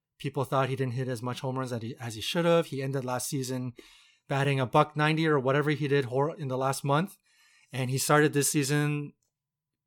people thought he didn't hit as much home runs as he as he should have. He ended last season batting a buck ninety or whatever he did in the last month, and he started this season